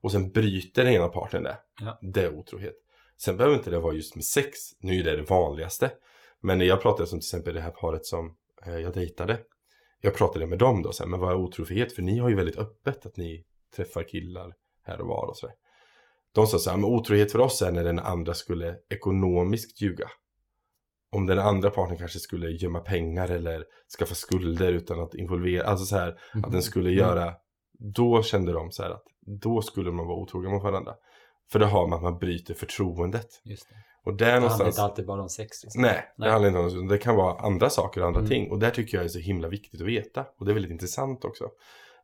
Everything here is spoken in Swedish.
Och sen bryter den ena parten det. Ja. Det är otrohet. Sen behöver inte det vara just med sex. Nu är det det vanligaste. Men när jag pratade som till exempel det här paret som jag dejtade. Jag pratade med dem då. Här, men vad är otrohet? För ni har ju väldigt öppet att ni träffar killar här och var och så. De sa så här, men otrohet för oss är när den andra skulle ekonomiskt ljuga. Om den andra parten kanske skulle gömma pengar eller skaffa skulder utan att involvera, alltså så här, mm. att den skulle göra, då kände de så här att då skulle man vara otrogen mot varandra. För då har man, att man bryter förtroendet. Just det. Och är någonstans... Det handlar inte alltid bara om sex. Liksom. Nej, det handlar inte om Det kan vara andra saker och andra mm. ting. Och det tycker jag är så himla viktigt att veta. Och det är väldigt intressant också.